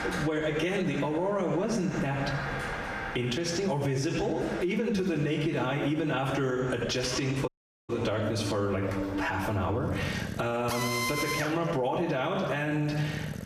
where again the aurora wasn't that Interesting or visible, even to the naked eye, even after adjusting for the darkness for like half an hour um but the camera brought it out, and